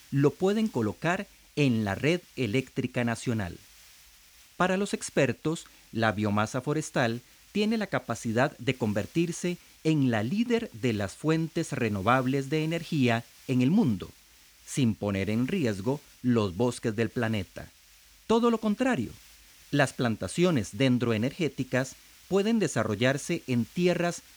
lo pueden colocar en la red eléctrica nacional. Para los expertos, la biomasa forestal tiene la capacidad de convertirse en la líder de las fuentes renovables de energía en el mundo, sin poner en riesgo los bosques del planeta. Todo lo contrario, las plantaciones dendroenergéticas pueden desarrollarse en tierras